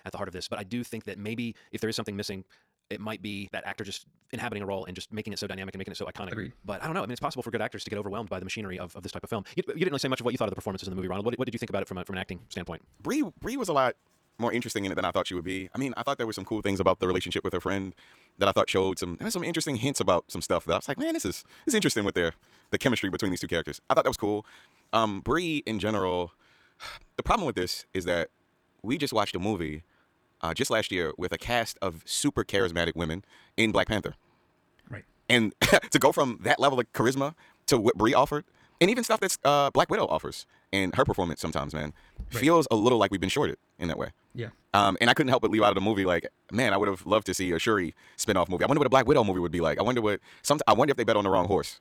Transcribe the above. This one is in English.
at the heart of this, but I do think that maybe if there is something missing it might be that actor just Inhabiting a role and just making it so dynamic and making it so iconic. Agreed. But I don't know. I mean, it's possible for good actors to get overwhelmed by the machinery of, of this type of film. You, you didn't really say much of what you thought of the performances in the movie, Ronald. What did, what did you think about it from a, from an acting standpoint? Brie, Brie was a lot more interesting in it than I thought she would be. I mean, I thought there were some cool things about the relationship with her friend. That I thought showed some some interesting hints about some stuff though. I was like, man, this is this is interesting with their the chemistry between these two characters. I thought that was cool. Um, Brie, in general, the problem with this is that we just watched a movie uh, just last year with a cast of super charismatic women in Black Panther, right. And to go from that level of charisma to what Brie offered, and even stuff that's uh, Black Widow offers, in her performance sometimes, man, right. feels a little like we've been shorted in that way. Yeah. Um. And I couldn't help but leave out of the movie, like, man, I would have loved to see a Shuri spinoff movie. I wonder what a Black Widow movie would be like. I wonder what some. T- I wonder if they bet on the wrong horse.